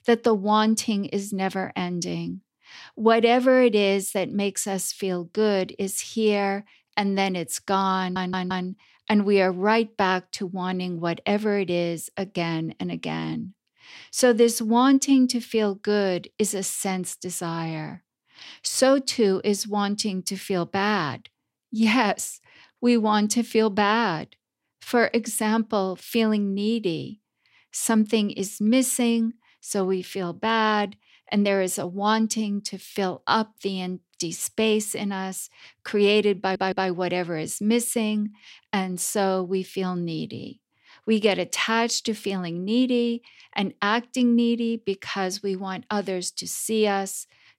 that the wanting is never ending. Whatever it is that makes us feel good is here and then it's gone and we are right back to wanting whatever it is again and again so this wanting to feel good is a sense desire so too is wanting to feel bad yes we want to feel bad for example feeling needy something is missing so we feel bad and there is a wanting to fill up the Space in us created by whatever is missing, and so we feel needy. We get attached to feeling needy and acting needy because we want others to see us,